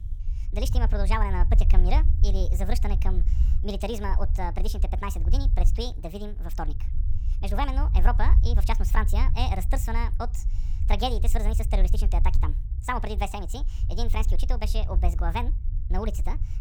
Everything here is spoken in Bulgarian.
Дали ще има продължаване на пътя към мира или завръщане към милитаризма от предишните 15 години предстои да видим във вторник. Междувременно Европа и в частност Франция е разтърсвана от трагедиите свързани с терористичните атаки там. Само преди две седмици един френски учител беше обезглавен на улицата,